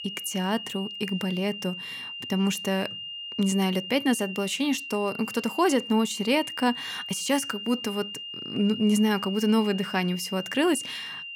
и к театру, и к балету, потому что, не знаю, лет пять назад было ощущение, что ну, кто-то ходит, но очень редко, а сейчас как будто вот, ну, не знаю, как будто новое дыхание у всего открылось.